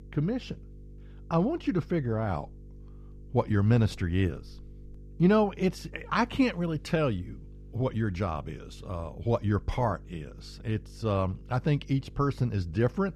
commission i want you to figure out what your ministry is. you know it's i can't really tell you what your job is uh what your part is it's um i think each person is